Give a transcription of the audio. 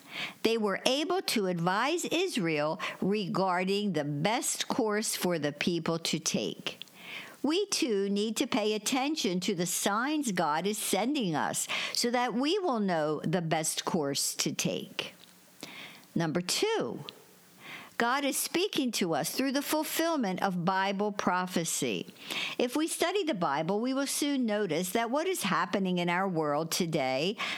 They were able to advise Israel regarding the best course for the people to take. We too need to pay attention to the signs God is sending us so that we will know the best course to take. Number two, God is speaking to us through the fulfillment of Bible prophecy. If we study the Bible, we will soon notice that what is happening in our world today,